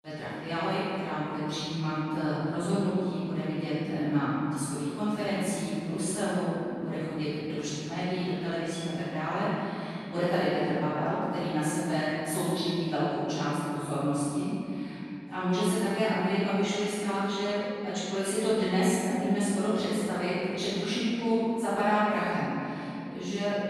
Petra Fialy, která bude přijímat rozhodnutí, bude vidět na tiskových konferencích v Bruselu, bude chodit do všech médií, do televizí a tak dále. Bude tady Petr Pavel, který na sebe soustředí velkou část pozornosti. A může se také Andreji Babišovi stát, že ačkoliv si to dnes neumíme skoro představit, že trošinku zapadá prachem. Že